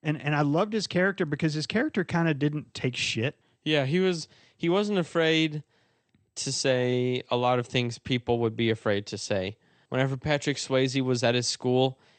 and and I loved his character because his character kind of didn't take shit. Yeah, he was he wasn't afraid to say a lot of things people would be afraid to say. Whenever Patrick Swayze was at his school